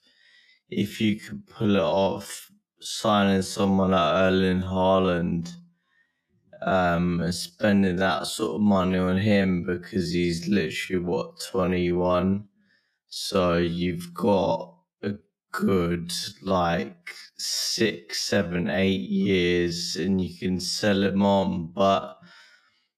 If you could pull it off, signing someone like Erling Haaland, um, spending that sort of money on him because he's literally what twenty-one, so you've got a good like six, seven, eight years, and you can sell him on. But